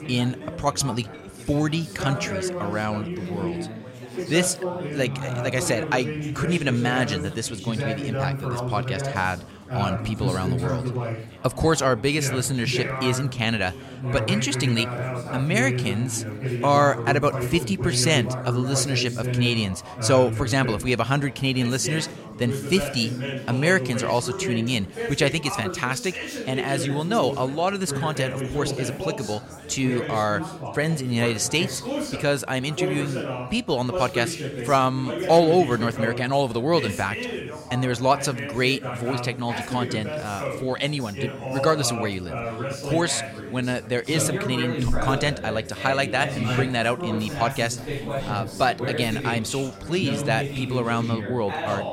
in approximately 40 countries around the world. This like like I said I couldn't even imagine that this was going to be the impact that this podcast had on people around the world of course our biggest listenership is in Canada but interestingly Americans are at about 50% of the listenership of Canadians so for example if we have 100 Canadian listeners then 50 Americans are also tuning in which I think is fantastic and as you will know a lot of this content of course is applicable to our friends in the United States because I'm interviewing people on the podcast from all over North America and all over the world, in fact. And there's lots of great voice technology content uh, for anyone, regardless of where you live. Of course, when uh, there is some Canadian t- content, I like to highlight that and bring that out in the podcast. Uh, but again, I'm so pleased that people around the world are